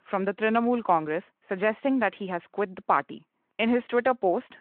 from the Trinamool Congress, suggesting that he has quit the party. In his Twitter post,